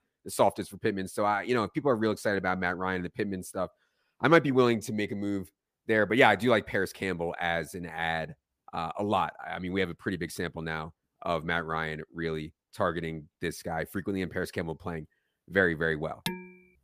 the softest for Pittman. So I, you know, if people are real excited about Matt Ryan and the Pittman stuff. I might be willing to make a move there, but yeah, I do like Paris Campbell as an ad uh, a lot. I mean, we have a pretty big sample now of Matt Ryan really targeting this guy frequently and Paris Campbell playing very very well.